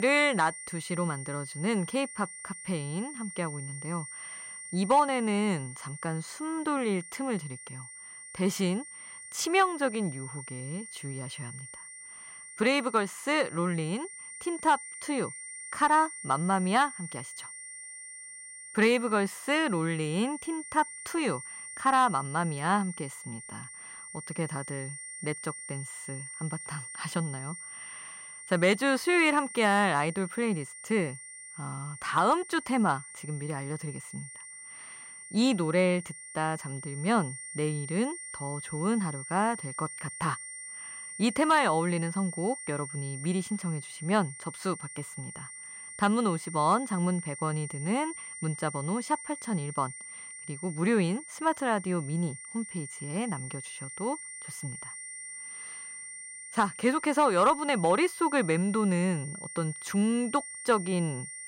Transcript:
낮 2시로 만들어주는 k p o 카페인 함께 하고 있는데요. 이번에는 잠깐 숨 돌릴 틈을 드릴게요. 대신, 치명적인 유혹에 주의하셔야 합니다. 브레이브걸스, 롤린, 틴탑, 투유, 카라, 맘마미아, 함께 하시죠. 브레이브걸스, 롤린, 틴탑, 투유, 카라, 맘마미아, 함께 했습니다. 어떻게 다들 내적댄스 한바탕 하셨나요? 자, 매주 수요일 함께 할 아이돌 플레이리스트, 어, 다음 주 테마 지금 미리 알려드리겠습니다. 이 노래를 듣다 잠들면 내일은 더 좋은 하루가 될것 같아. 이 테마에 어울리는 선곡, 여러분이 미리 신청해 주시면 접수 받겠습니다. 단문 50원, 장문 100원이 드는 문자번호 샵 8001번, 그리고 무료인 스마트라디오 미니 홈페이지에 남겨 주셔도 좋습니다. 자, 계속해서 여러분의 머릿속을 맴도는 어떤 중독적인